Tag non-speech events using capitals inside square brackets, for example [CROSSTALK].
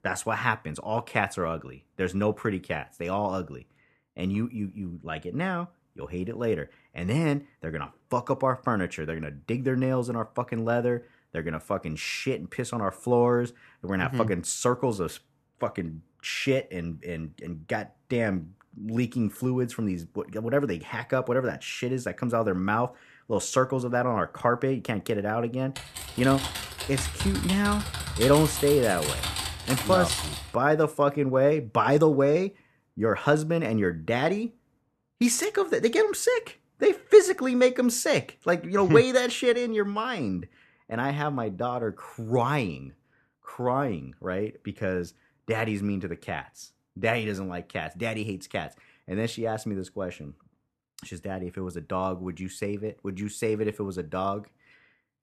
That's what happens. All cats are ugly. There's no pretty cats. They all ugly. And you you you like it now, you'll hate it later. And then they're going to fuck up our furniture. They're going to dig their nails in our fucking leather. They're gonna fucking shit and piss on our floors. We're gonna have mm-hmm. fucking circles of fucking shit and, and, and goddamn leaking fluids from these whatever they hack up, whatever that shit is that comes out of their mouth, little circles of that on our carpet. You can't get it out again. You know, it's cute now. It don't stay that way. And plus, no, no. by the fucking way, by the way, your husband and your daddy, he's sick of that. They get him sick. They physically make him sick. Like, you know, weigh [LAUGHS] that shit in your mind. And I have my daughter crying, crying, right? Because daddy's mean to the cats. Daddy doesn't like cats. Daddy hates cats. And then she asked me this question. She says, Daddy, if it was a dog, would you save it? Would you save it if it was a dog?